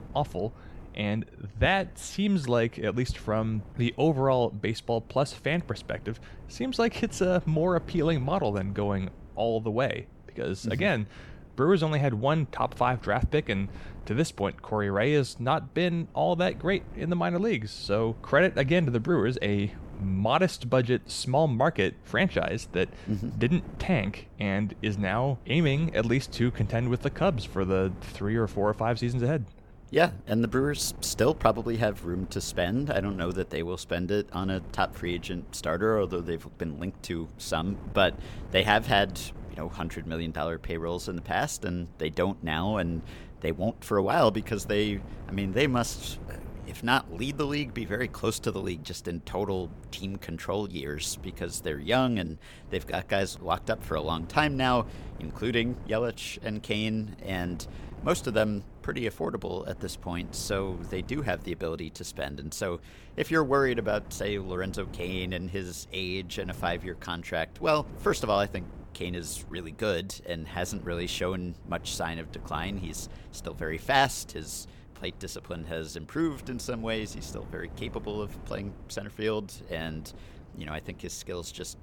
awful. And that seems like, at least from the overall baseball plus fan perspective, seems like it's a more appealing model than going all the way. Because mm-hmm. again, Brewers only had one top five draft pick, and to this point, Corey Ray has not been all that great in the minor leagues. So credit again to the Brewers, a modest budget small market franchise that mm-hmm. didn't tank and is now aiming at least to contend with the Cubs for the three or four or five seasons ahead yeah and the brewers still probably have room to spend i don't know that they will spend it on a top free agent starter although they've been linked to some but they have had you know $100 million payrolls in the past and they don't now and they won't for a while because they i mean they must if not lead the league be very close to the league just in total team control years because they're young and they've got guys locked up for a long time now including yelich and kane and most of them Pretty affordable at this point. So they do have the ability to spend. And so if you're worried about, say, Lorenzo Kane and his age and a five year contract, well, first of all, I think Kane is really good and hasn't really shown much sign of decline. He's still very fast. His plate discipline has improved in some ways. He's still very capable of playing center field. And, you know, I think his skills just